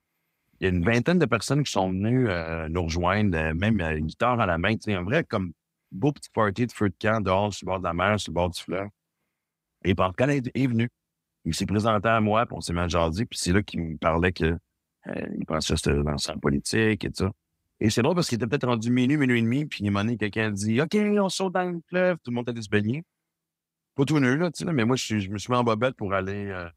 il y a une vingtaine de personnes qui sont venues euh, nous rejoindre, euh, même euh, une heure à la main. C'est un vrai comme beau petit party de feu de camp dehors, sur le bord de la mer, sur le bord du fleuve. Et par est, est venu. Il s'est présenté à moi, puis on s'est jardi, puis c'est là qu'il me parlait que, euh, il pensait que c'était dans sa politique et tout ça. Et c'est drôle parce qu'il était peut-être rendu minuit, minuit et demi, puis il m'a donné, quelqu'un dit « Ok, on saute dans le fleuve! » Tout le monde dit se baigner. Pas tout le monde, là, là, mais moi, je me suis mis en bobette pour aller